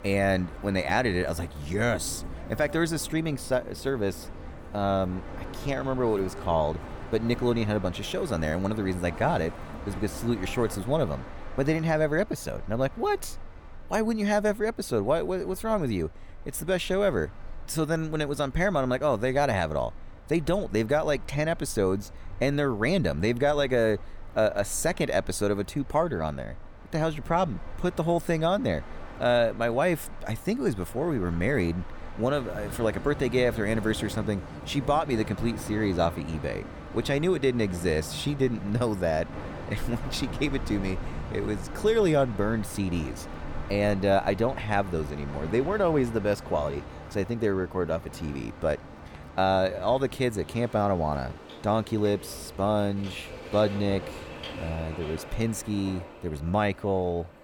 And when they added it, I was like, yes. In fact, there was a streaming su- service. Um, I can't remember what it was called, but Nickelodeon had a bunch of shows on there. And one of the reasons I got it was because Salute Your Shorts was one of them. But they didn't have every episode. And I'm like, what? Why wouldn't you have every episode? Why, what's wrong with you? It's the best show ever. So then, when it was on Paramount, I'm like, oh, they gotta have it all. They don't. They've got like ten episodes, and they're random. They've got like a, a, a second episode of a two-parter on there. What the hell's your problem? Put the whole thing on there. Uh, my wife, I think it was before we were married, one of uh, for like a birthday gift or anniversary or something, she bought me the complete series off of eBay, which I knew it didn't exist. She didn't know that, and when she gave it to me, it was clearly on burned CDs. And uh, I don't have those anymore. They weren't always the best quality because I think they were recorded off of TV. But uh, all the kids at Camp Anawana, Donkey Lips, Sponge, Budnick. Uh, there was Pinsky. There was Michael.